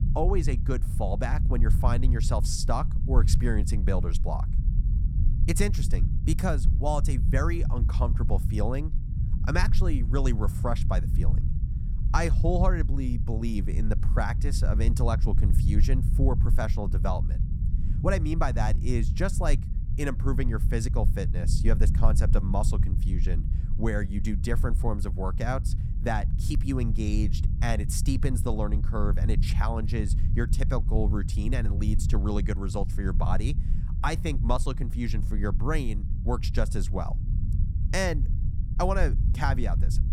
always a good fallback when you're finding yourself stuck or experiencing builder's block. It's interesting because while it's a very uncomfortable feeling, I'm actually really refreshed by the feeling. I wholeheartedly believe in the practice of intellectual confusion for professional development. What I mean by that is just like, in improving your physical fitness, you have this concept of muscle confusion where you do different forms of workouts that keep you engaged and it steepens the learning curve and it challenges your typical routine and it leads to really good results for your body. I think muscle confusion for your brain works just as well. And I wanna caveat this